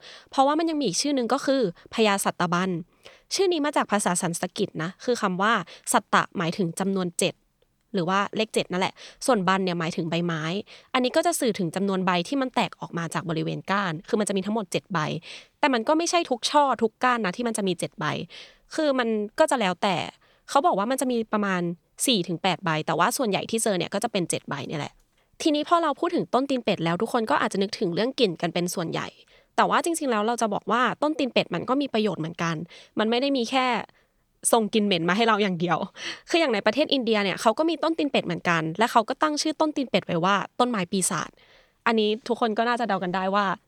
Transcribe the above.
พราะว่ามันยังมีอีกชื่อนึงก็คือพยาสัตบันชื่อนี้มาจากภาษาสันสกิตนะคือคําว่าสัตตะหมายถึงจํานวน7หรือว่าเลข7นั่นแหละส่วนบันเนี่ยหมายถึงใบไม้อันนี้ก็จะสื่อถึงจํานวนใบที่มันแตกออกมาจากบริเวณกา้านคือมันจะมีทั้งหมด7ใบแต่มันก็ไม่ใช่ทุก่อทุกก,ก้านนะที่มันจะมีเจดใบคือมันก็จะแล้วแตเขาบอกว่าม goo- ันจะมีประมาณ4-8ถึงใบแต่ว่าส่วนใหญ่ที่เจอเนี่ยก็จะเป็น7ใบเนี่แหละทีนี้พอเราพูดถึงต้นตินเป็ดแล้วทุกคนก็อาจจะนึกถึงเรื่องกลิ่นกันเป็นส่วนใหญ่แต่ว่าจริงๆแล้วเราจะบอกว่าต้นตินเป็ดมันก็มีประโยชน์เหมือนกันมันไม่ได้มีแค่ส่งกลิ่นเหม็นมาให้เราอย่างเดียวคืออย่างในประเทศอินเดียเนี่ยเขาก็มีต้นตินเป็ดเหมือนกันและเขาก็ตั้งชื่อต้นตินเป็ดไว้ว่าต้นไม้ปีศาจอันนี้ทุกคนก็น่าจะเดากันได้ว่า